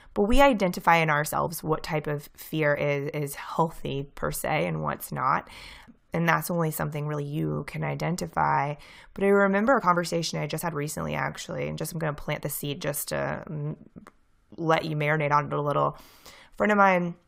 but we identify in ourselves what type of fear is, is healthy per se and what's not. and that's only something really you can identify. but i remember a conversation i just had recently, actually, and just i'm going to plant this seed just to let you marinate on it a little. Friend of mine,